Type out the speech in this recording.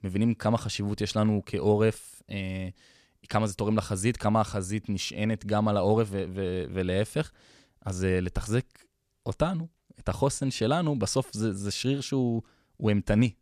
מבינים כמה חשיבות יש לנו כעורף, אה, כמה זה תורם לחזית, כמה החזית נשענת גם על העורף ו- ו- ולהפך. אז אה, לתחזק אותנו, את החוסן שלנו, בסוף זה, זה שריר שהוא אימתני.